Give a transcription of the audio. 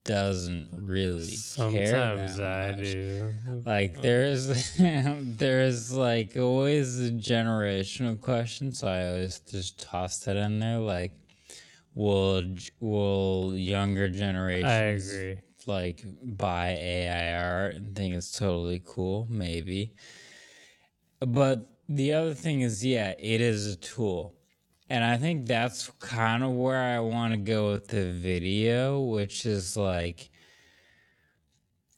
doesn't really Sometimes care. Sometimes I much. do. Like there's, there's like always a generational question, so I always just toss that in there. Like, will, will younger generations like buy AI and think it's totally cool? Maybe. But the other thing is, yeah, it is a tool, and I think that's kind of where I want to go with the video, which is like.